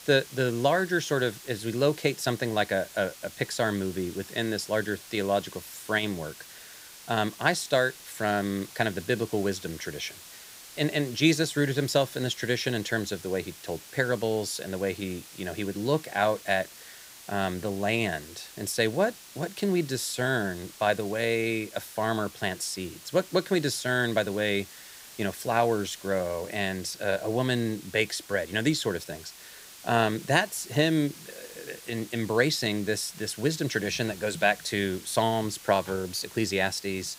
The, the larger sort of as we locate something like a, a, a pixar movie within this larger theological framework um, i start from kind of the biblical wisdom tradition and, and jesus rooted himself in this tradition in terms of the way he told parables and the way he you know he would look out at um, the land and say what, what can we discern by the way a farmer plants seeds what, what can we discern by the way you know flowers grow and uh, a woman bakes bread you know these sort of things um, that's him, uh, in embracing this this wisdom tradition that goes back to Psalms, Proverbs, Ecclesiastes,